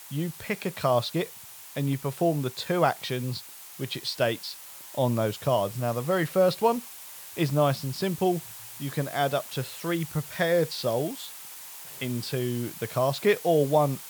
you pick a casket and you perform the two actions which it states on those cards now the very first one is nice and simple you can add up to three prepared souls into the casket or one